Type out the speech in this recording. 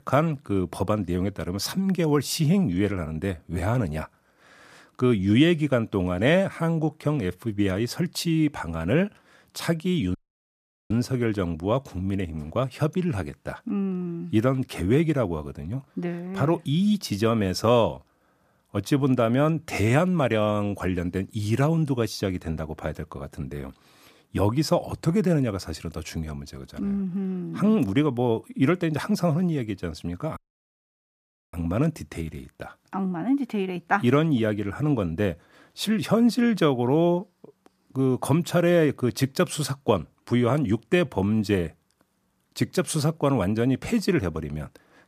그 법안 내용에 따르면 3개월 시행 유예를 하는데 왜 하느냐. 그 유예 기간 동안에 한국형 FBI 설치 방안을 차기 윤석열 정부와 국민의힘과 협의를 하겠다. 음. 이런 계획이라고 하거든요. 네. 바로 이 지점에서 어찌 본다면, 대한 마련 관련된 2라운드가 시작이 된다고 봐야 될것 같은데요. 여기서 어떻게 되느냐가 사실은 더 중요한 문제거든요. 우리가 뭐, 이럴 때 이제 항상 하는 이야기지 않습니까? 악마는 디테일에 있다. 악마는 디테일에 있다. 이런 이야기를 하는 건데, 실, 현실적으로 그 검찰의 그 직접 수사권 부여한 6대 범죄, 직접 수사권을 완전히 폐지를 해버리면,